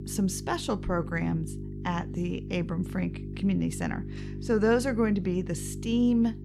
some special programs at the Abram Frank Community Center. So those are going to be the STEAM